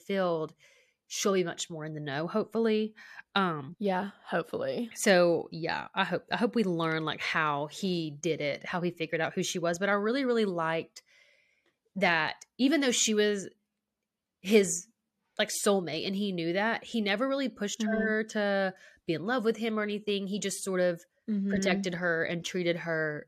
she'll be much more in the know hopefully um yeah hopefully so yeah i hope i hope we learn like how he did it how he figured out who she was but i really really liked that even though she was his like soulmate and he knew that he never really pushed mm-hmm. her to be in love with him or anything. He just sort of mm-hmm. protected her and treated her